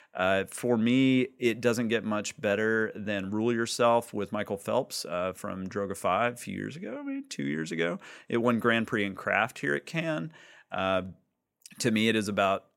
Uh, for me, it doesn't get much better than Rule Yourself with Michael Phelps uh, from Droga 5 a few years ago, maybe two years ago. It won Grand Prix in Craft here at Cannes. Uh, to me, it is about